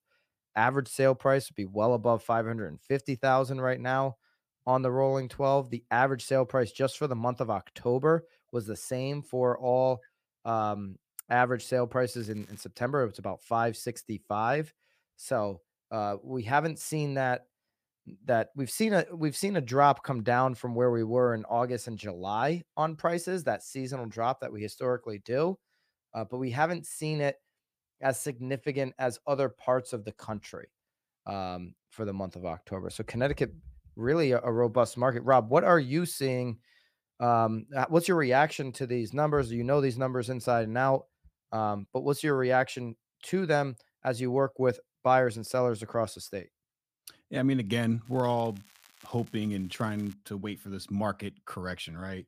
Average sale price would be well above five hundred fifty thousand right now on the rolling twelve. The average sale price just for the month of October was the same for all um, average sale prices in, in September. It was about five sixty five. So. Uh, we haven't seen that. That we've seen a we've seen a drop come down from where we were in August and July on prices. That seasonal drop that we historically do, uh, but we haven't seen it as significant as other parts of the country um, for the month of October. So Connecticut really a, a robust market. Rob, what are you seeing? Um, what's your reaction to these numbers? You know these numbers inside and out, um, but what's your reaction to them as you work with? buyers and sellers across the state. Yeah, I mean again, we're all hoping and trying to wait for this market correction, right?